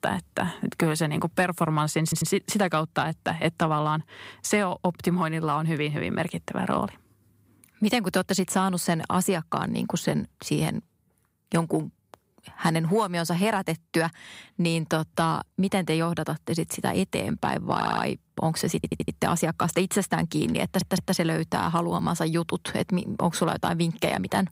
Että kyllä se niin kuin performanssin sitä kautta, että, että tavallaan se optimoinnilla on hyvin, hyvin merkittävä rooli. Miten kun te olette sitten saanut sen asiakkaan niin kuin sen siihen jonkun hänen huomionsa herätettyä, niin tota, miten te johdatatte sitä eteenpäin vai onko se sitten asiakkaasta itsestään kiinni, että se löytää haluamansa jutut, että onko sulla jotain vinkkejä,